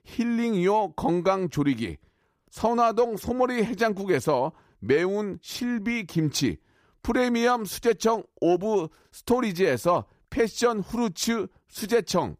힐링요 건강 조리기. 선화동 소머리 해장국에서 매운 실비 김치. 프리미엄 수제청 오브 스토리지에서 패션 후르츠 수제청